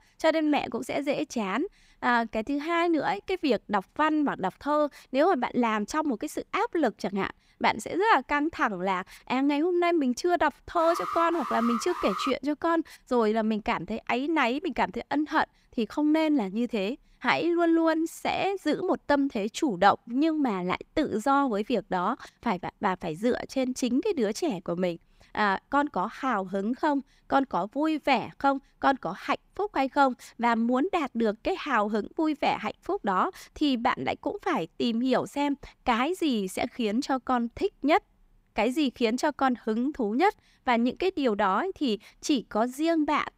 cho nên mẹ cũng sẽ dễ chán à, cái thứ hai nữa cái việc đọc văn hoặc đọc thơ nếu mà bạn làm trong một cái sự áp lực chẳng hạn bạn sẽ rất là căng thẳng là à, ngày hôm nay mình chưa đọc thơ cho con hoặc là mình chưa kể chuyện cho con rồi là mình cảm thấy áy náy mình cảm thấy ân hận thì không nên là như thế. Hãy luôn luôn sẽ giữ một tâm thế chủ động nhưng mà lại tự do với việc đó phải và phải dựa trên chính cái đứa trẻ của mình. À, con có hào hứng không? Con có vui vẻ không? Con có hạnh phúc hay không? Và muốn đạt được cái hào hứng vui vẻ hạnh phúc đó thì bạn lại cũng phải tìm hiểu xem cái gì sẽ khiến cho con thích nhất, cái gì khiến cho con hứng thú nhất và những cái điều đó thì chỉ có riêng bạn